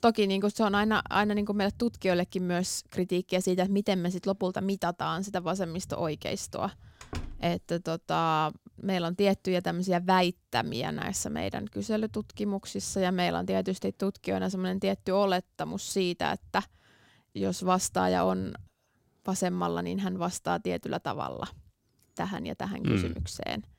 Toki niin kuin se on aina, aina niin meille tutkijoillekin myös kritiikkiä siitä, että miten me sit lopulta mitataan sitä vasemmisto-oikeistoa että tota, meillä on tiettyjä väittämiä näissä meidän kyselytutkimuksissa, ja meillä on tietysti tutkijoina semmoinen tietty olettamus siitä, että jos vastaaja on vasemmalla, niin hän vastaa tietyllä tavalla tähän ja tähän mm. kysymykseen.